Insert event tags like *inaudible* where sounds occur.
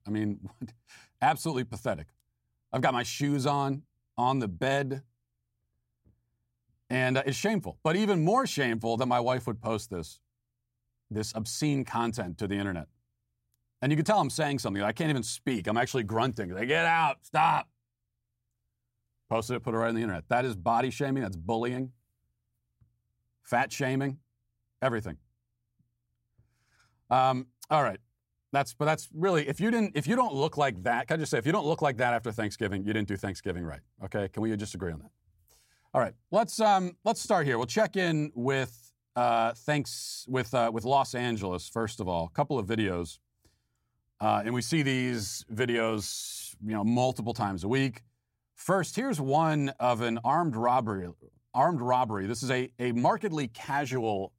I mean *laughs* absolutely pathetic I've got my shoes on on the bed and uh, it's shameful but even more shameful that my wife would post this this obscene content to the internet and you can tell I'm saying something I can't even speak I'm actually grunting they like, get out stop posted it put it right on the internet that is body shaming that's bullying fat shaming everything um, all right that's but that's really if you didn't if you don't look like that can i just say if you don't look like that after thanksgiving you didn't do thanksgiving right okay can we just agree on that all right let's um let's start here we'll check in with uh, thanks with uh, with los angeles first of all a couple of videos uh, and we see these videos you know multiple times a week first here's one of an armed robbery armed robbery. This is a, a markedly casual